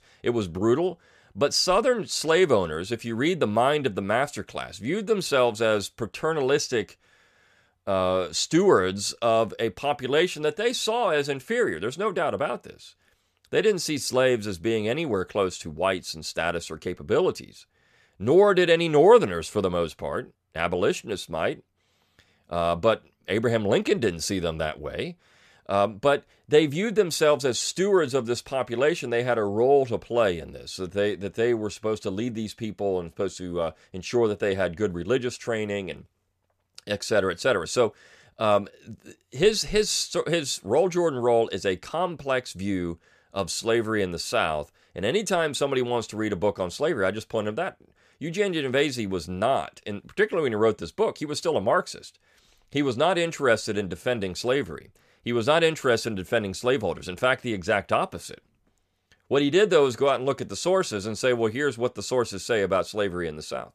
it was brutal. But Southern slave owners, if you read the mind of the master class, viewed themselves as paternalistic uh, stewards of a population that they saw as inferior. There's no doubt about this. They didn't see slaves as being anywhere close to whites in status or capabilities, nor did any Northerners for the most part. Abolitionists might, uh, but Abraham Lincoln didn't see them that way. Um, but they viewed themselves as stewards of this population. They had a role to play in this, that they, that they were supposed to lead these people and supposed to uh, ensure that they had good religious training and et cetera, et cetera. So um, his, his, his role, Jordan role, is a complex view of slavery in the South. And anytime somebody wants to read a book on slavery, I just point them that. Eugene Genovese was not, and particularly when he wrote this book, he was still a Marxist. He was not interested in defending slavery he was not interested in defending slaveholders in fact the exact opposite what he did though is go out and look at the sources and say well here's what the sources say about slavery in the